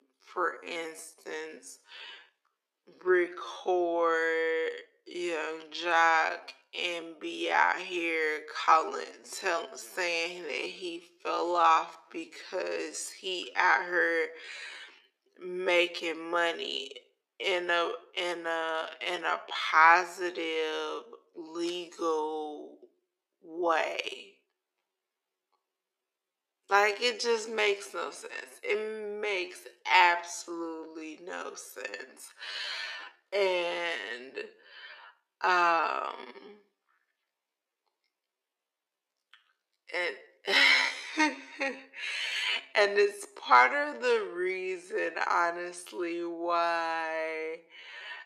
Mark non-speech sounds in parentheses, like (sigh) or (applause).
for instance record young know, Jock and be out here calling telling, saying that he fell off because he out here making money in a in a in a positive legal way like it just makes no sense. It makes absolutely no sense. And um and, (laughs) and it's part of the reason honestly why